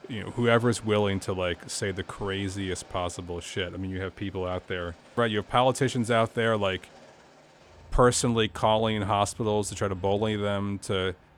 know, whoever's willing to like say the craziest possible shit. I mean, you have people out there, right? You have politicians out there like, Personally, calling hospitals to try to bully them to